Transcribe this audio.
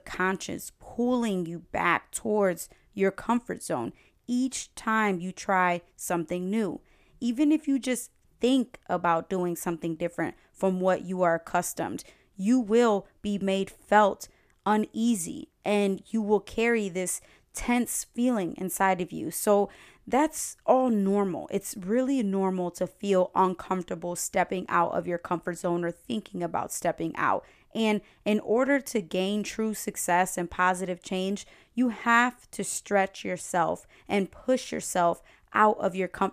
pulling you back towards your comfort zone each time you try something new. Even if you just think about doing something different from what you are accustomed, you will be made felt uneasy and you will carry this tense feeling inside of you. So that's all normal. It's really normal to feel uncomfortable stepping out of your comfort zone or thinking about stepping out. And in order to gain true success and positive change, you have to stretch yourself and push yourself out of your